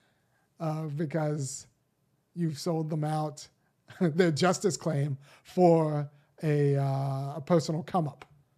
uh, because you've sold them out their justice claim for a, uh, a personal come up.